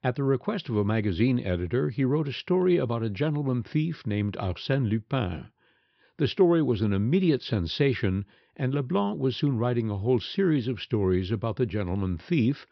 At the request of a magazine editor, he wrote a story about a gentleman thief named Arsène Lupin. The story was an immediate sensation, and LeBlanc was soon writing a whole series of stories about the gentleman thief,